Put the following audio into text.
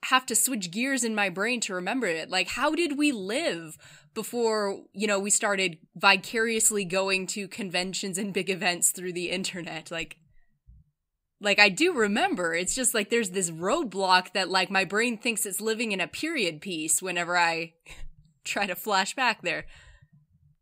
have to switch gears in my brain to remember it. Like, how did we live before, you know, we started vicariously going to conventions and big events through the internet? Like,. Like, I do remember. It's just like there's this roadblock that, like, my brain thinks it's living in a period piece whenever I try to flash back there.